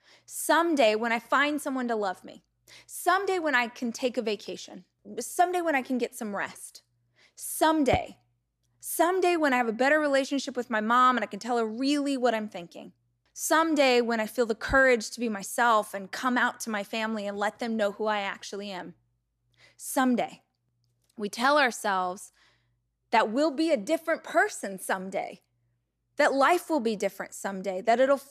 Someday, when I find someone to love me. Someday, when I can take a vacation. Someday, when I can get some rest. Someday, Someday, when I have a better relationship with my mom and I can tell her really what I'm thinking. Someday, when I feel the courage to be myself and come out to my family and let them know who I actually am. Someday, we tell ourselves that we'll be a different person someday, that life will be different someday, that it'll